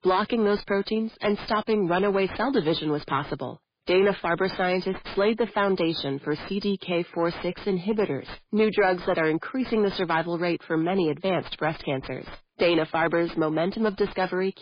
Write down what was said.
blocking those proteins and stopping runaway cell division was possible? Dana-Farber scientists laid the foundation for cdk 46 inhibitors, new drugs that are increasing the survival rate for many advanced breast cancers. Dana-Farber's momentum of discovery